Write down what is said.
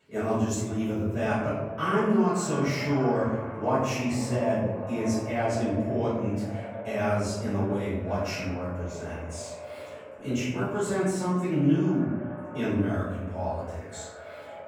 and I'll just leave it at that. But. I'm not so sure what she said is as important as, in a way, what she represents. And she represents something new in American politics,